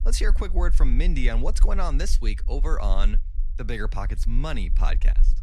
let's hear a quick word from Mindy on what's going on this week over on the Bigger Pockets Money Podcast.